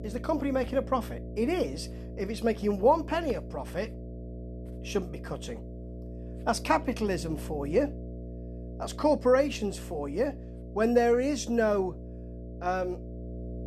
Is the company making a profit? It is if it's making one penny of profit, it shouldn't be cutting. That's capitalism for you. that's corporations for you when there is no um,